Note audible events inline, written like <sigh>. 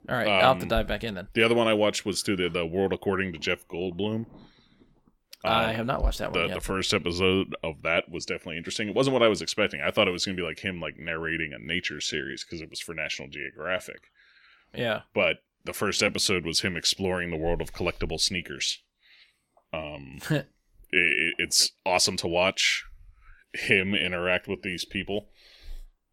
all right um, i'll have to dive back in then. the other one i watched was to the the world according to jeff goldblum um, I have not watched that one the, yet. the first episode of that was definitely interesting. It wasn't what I was expecting. I thought it was going to be like him like narrating a nature series because it was for National Geographic. Yeah. But the first episode was him exploring the world of collectible sneakers. Um, <laughs> it, it's awesome to watch him interact with these people.